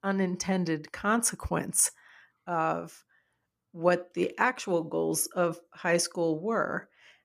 unintended consequence of what the actual goals of high school were,